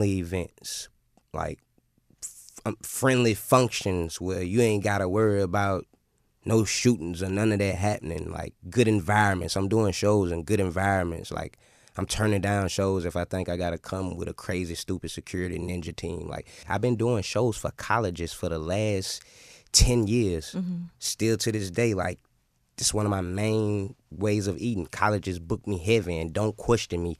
events like f- um, friendly functions where you ain't gotta worry about no shootings or none of that happening like good environments i'm doing shows in good environments like I'm turning down shows if I think I gotta come with a crazy, stupid security ninja team. Like I've been doing shows for colleges for the last ten years, mm-hmm. still to this day. Like it's one of my main ways of eating. Colleges book me heavy and don't question me.